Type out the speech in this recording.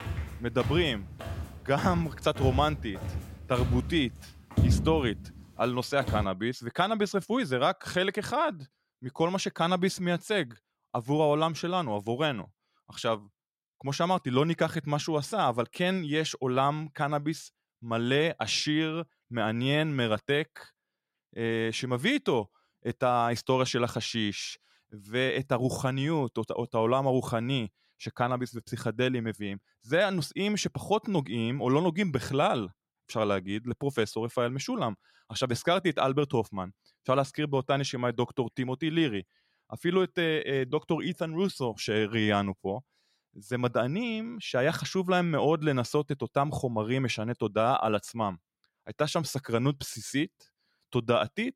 מדברים גם קצת רומנטית, תרבותית, היסטורית, על נושא הקנאביס, וקנאביס רפואי זה רק חלק אחד מכל מה שקנאביס מייצג עבור העולם שלנו, עבורנו. עכשיו, כמו שאמרתי, לא ניקח את מה שהוא עשה, אבל כן יש עולם קנאביס מלא, עשיר, מעניין, מרתק, Uh, שמביא איתו את ההיסטוריה של החשיש ואת הרוחניות או את העולם הרוחני שקנאביס ופסיכדלים מביאים. זה הנושאים שפחות נוגעים או לא נוגעים בכלל, אפשר להגיד, לפרופסור רפאל משולם. עכשיו הזכרתי את אלברט הופמן, אפשר להזכיר באותה נשימה את דוקטור טימותי לירי, אפילו את uh, uh, דוקטור איתן רוסו שראיינו פה, זה מדענים שהיה חשוב להם מאוד לנסות את אותם חומרים משני תודעה על עצמם. הייתה שם סקרנות בסיסית.